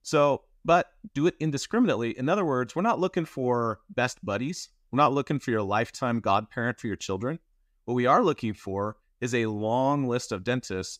So, but do it indiscriminately. In other words, we're not looking for best buddies. We're not looking for your lifetime godparent for your children. What we are looking for is a long list of dentists